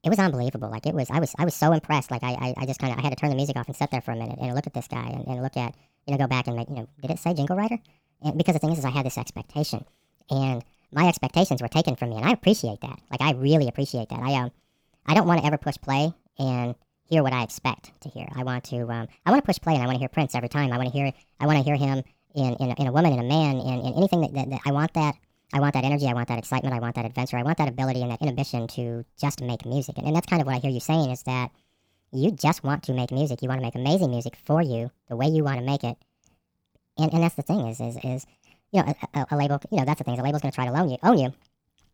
it was unbelievable like it was i was I was so impressed like i i I just kind of I had to turn the music off and sit there for a minute and look at this guy and and look at you know go back and make you know did it say jingle writer and because the thing is is I had this expectation and my expectations were taken from me, and I appreciate that. Like I really appreciate that. I um, I don't want to ever push play and hear what I expect to hear. I want to. I want to push play, and I want to hear Prince every time. I want to hear. I want to hear him in in in a woman, in a man, in in anything that that that I want that. I want that energy. I want that excitement. I want that adventure. I want that ability and that inhibition to. Just make music, and and that's kind of what I hear you saying is that you just want to make music. You want to make amazing music for you, the way you want to make it. And and that's the thing is is is, you know, a, a, a label. You know, that's the thing is a label's going to try to loan you own you,